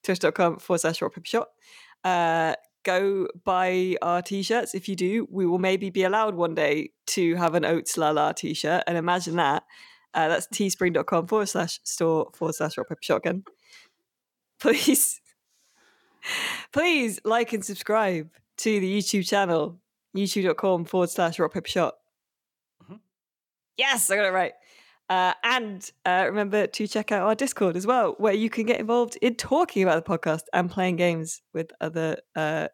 twitch.com forward slash rockpip shot. Uh, go buy our t-shirts. If you do, we will maybe be allowed one day to have an oats la la t-shirt and imagine that. Uh, that's teespring.com forward slash store forward slash rockpip again. Please please like and subscribe to the YouTube channel, youtube.com forward slash rockpip shot. Mm-hmm. Yes, I got it right. Uh, and uh, remember to check out our Discord as well, where you can get involved in talking about the podcast and playing games with other uh,